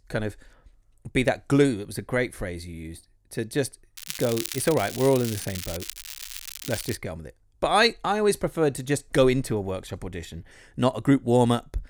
kind of be that glue, it was a great phrase you used to just go it's all right, we're all in the same boat. Let's just get on with it, but i, I always preferred to just go into a workshop audition, not a group warm up,